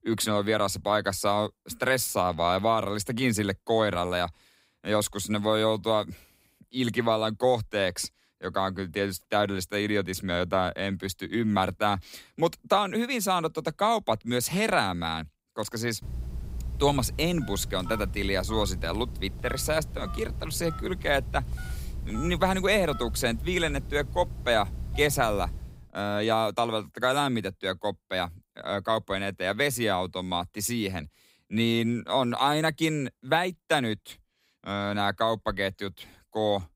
Yksin on vieraassa paikassa stressaavaa ja vaarallistakin sille koiralle ja joskus ne voi joutua ilkivallan kohteeksi joka on kyllä tietysti täydellistä idiotismia, jota en pysty ymmärtämään. Mutta tämä on hyvin saanut kaupat myös heräämään, koska siis Tuomas Enbuske on tätä tiliä suositellut Twitterissä ja sitten on kirjoittanut siihen kylkeen, että niin vähän niin kuin ehdotukseen, että viilennettyjä koppeja kesällä ja talvella totta kai lämmitettyjä koppeja kauppojen eteen ja vesiautomaatti siihen, niin on ainakin väittänyt nämä kauppaketjut, K-